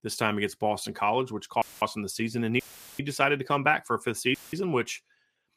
This time, against Boston College, which cost him the season, and he decided to come back for a fifth season, which